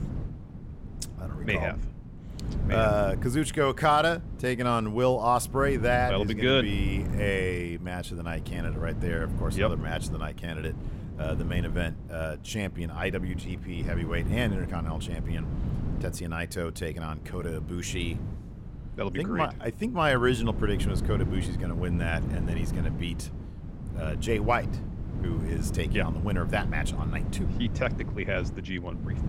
I don't recall may have. Uh, Kazuchika Okada taking on Will Osprey. That That'll is be good. be a match of the night candidate right there. Of course, yep. another match of the night candidate, uh, the main event uh, champion, IWGP heavyweight and intercontinental champion, Tetsuya Naito taking on Kota Ibushi. That'll be I great. My, I think my original prediction was Kota Ibushi's going to win that, and then he's going to beat uh, Jay White, who is taking yep. on the winner of that match on night two. He technically has the G1 brief,